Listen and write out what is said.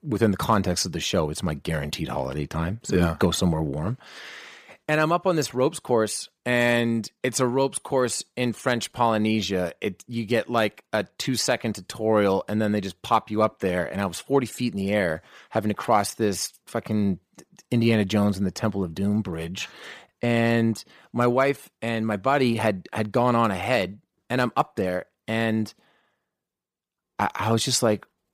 within the context of the show, it's my guaranteed holiday time. So yeah. you go somewhere warm. And I'm up on this ropes course, and it's a ropes course in French Polynesia. It, you get like a two-second tutorial, and then they just pop you up there. and I was 40 feet in the air, having to cross this fucking Indiana Jones and the Temple of Doom Bridge. And my wife and my buddy had, had gone on ahead, and I'm up there, and I, I was just like,